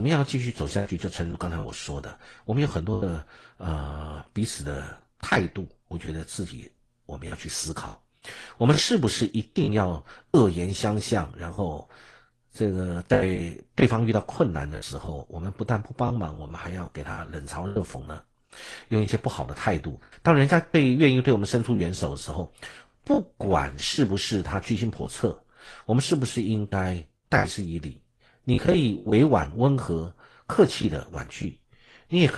么样继续走下去？就正如刚才我说的，我们有很多的呃彼此的态度，我觉得自己我们要去思考，我们是不是一定要恶言相向，然后这个在对方遇到困难的时候，我们不但不帮忙，我们还要给他冷嘲热讽呢？用一些不好的态度，当人家对愿意对我们伸出援手的时候，不管是不是他居心叵测，我们是不是应该待之以礼？你可以委婉、温和、客气的婉拒，你也